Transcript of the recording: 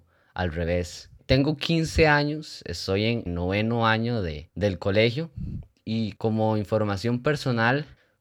al revés. Tengo 15 años, estoy en noveno año de, del colegio. Y como información personal,